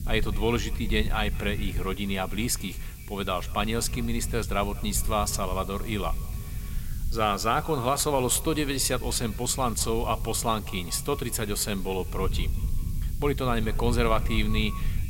a je to dôležitý deň aj pre ich rodiny a blízkych, povedal španielský minister zdravotníctva Salvador Ila. Za zákon hlasovalo 198 poslancov a poslankyň, 138 bolo proti. Boli to najmä konzervatívni.